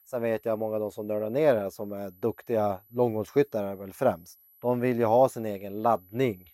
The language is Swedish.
sen vet jag många av de som lördar ner det här som är duktiga långvårdsskyttar är väl främst. De vill ju ha sin egen laddning.